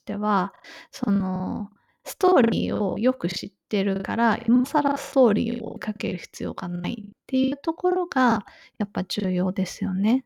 ては、その、ストーリーをよく知ってるから、今更ストーリーを追いかける必要がないっていうところが、やっぱ重要ですよね